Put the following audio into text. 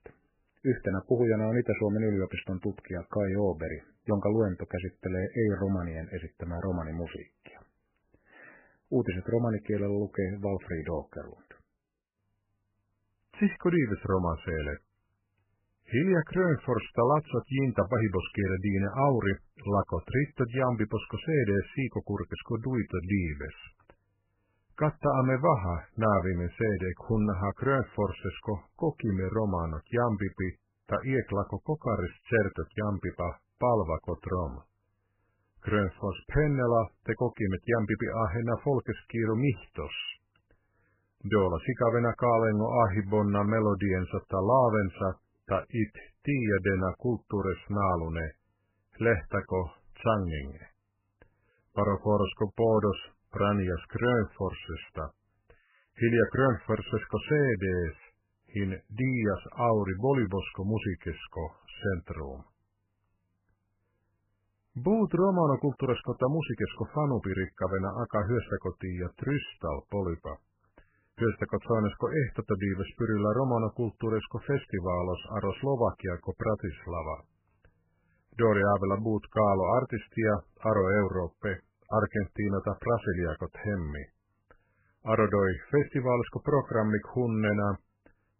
Yhtenä puhujana on Itä-Suomen yliopiston tutkija Kai Oberi, jonka luento käsittelee ei-romanien esittämää romanimusiikkia. Uutiset romanikielellä lukee Valfri Okerlund. Tsihko Hilja Krönforsta latsot jinta pahiboskiire diine auri, lako trittot jambiposko cd siikokurkesko duito diives. Kattaamme vaha naavimme cd kunnaha Krönforsesko kokime romanot jambipi, ta iek lako kokaris tsertot jambipa palvakot rom. Krönfors pennela te kokimet jampipi ahena folkeskiiru mihtos. Dola sikavena kaalengo ahibonna melodiensa ta laavensa, Ta it kulttuures naalune lehtako Changenge. Paroforosko poodos Ranias krönforsista, Hilja krönforsesko CDs hin dias auri bolibosko musikesko centrum. boot romano musikesko fanupirikkavena aka hyöstäkoti ja trystal polypa. Hyöstä kotsoinesko ehtätödiivas pyryllä romanokulttuurisko festivaalos aro Slovakiako Pratislava. Dori Avela buut kaalo artistia aro Eurooppe, Argentiinata Brasiliakot hemmi. Arodoi festivaalisko programmik hunnena,